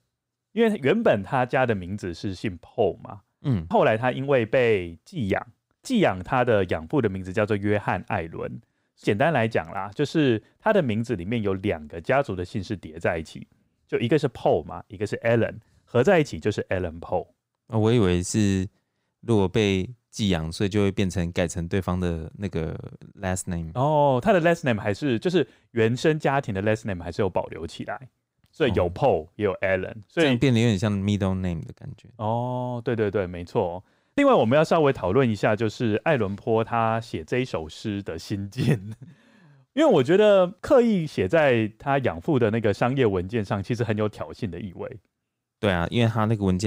Ellen 合在一起就是 Allen Poe。啊、哦，我以为是如果被寄养，所以就会变成改成对方的那个 last name。哦，他的 last name 还是就是原生家庭的 last name 还是有保留起来，所以有 Poe、嗯、也有 Allen，所以变得有点像 middle name 的感觉。哦，对对对，没错。另外，我们要稍微讨论一下，就是艾伦坡他写这一首诗的心境，因为我觉得刻意写在他养父的那个商业文件上，其实很有挑衅的意味。对啊，因为他那个文